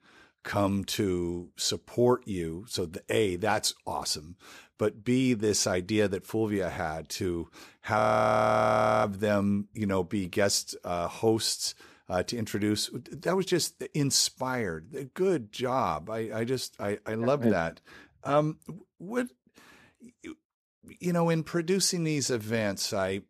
come to support you. So the A, that's awesome. But B, this idea that Fulvia had to have them, you know, be guest uh, hosts, uh, to introduce that was just inspired. good job. I, I just I I love yeah, that. Um what you, you know, in producing these events, I,